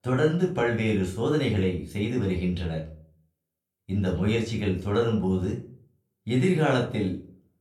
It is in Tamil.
தொடர்ந்து பல்வேறு சோதனைகளை செய்து வருகின்றனர் இந்த முயற்சிகள் தொடரும்போது எதிர்காலத்தில்